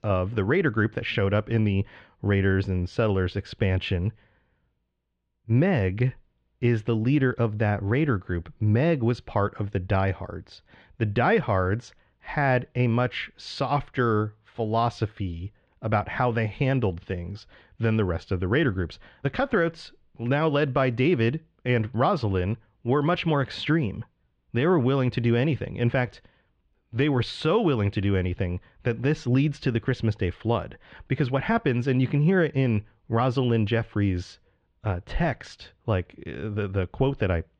of the raider group that showed up in the Raiders and Settlers expansion. Meg is the leader of that raider group. Meg was part of the Diehards. The Diehards had a much softer philosophy about how they handled things than the rest of the raider groups. The Cutthroats, now led by David and Rosalyn, were much more extreme. They were willing to do anything. In fact, they were so willing to do anything that this leads to the Christmas Day flood, because what happens and you can hear it in Rosalind Jeffrey's uh, text, like uh, the, the quote that I